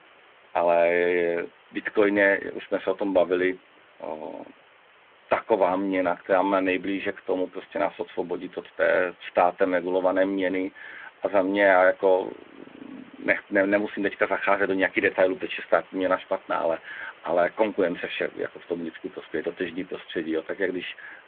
ale Bitcoin je, už jsme se o tom bavili, o, taková měna, která má nejblíže k tomu, prostě nás odsvobodit od té státem regulované měny a za mě já jako nech, ne, nemusím teďka zacházet do nějaký detailů, protože stát státní měna špatná, ale, ale konkurence vše, jako v tom vždycky prospěje, to prostředí, jo. tak jak když